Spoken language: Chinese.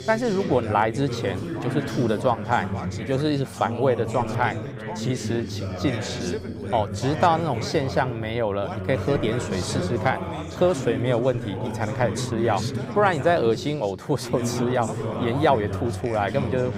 但是，如果你来之前你就是吐的状态，你就是一直反胃的状态，其实请进食哦，直到那种现象没有了，你可以喝点水试试看，喝水没有问题，你才能开始吃药。不然你在恶心呕吐的时候吃药，连药也吐出来，根本就